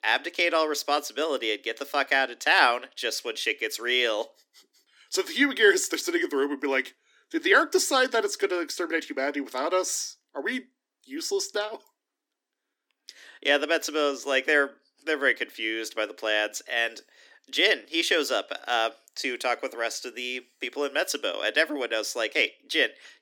abdicate all responsibility and get the fuck out of town just when shit gets real. so, the human gears, they're sitting in the room would be like, Did the ark decide that it's going to exterminate humanity without us? Are we useless now? Yeah, the Metsubo's like, they're they're very confused by the plans. And Jin, he shows up uh, to talk with the rest of the people in Metsubo. And everyone else like, Hey, Jin,